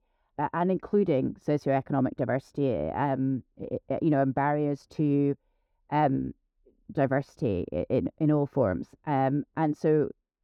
uh, and including socioeconomic diversity um, you know, and barriers to um, diversity in, in all forms. Um, and so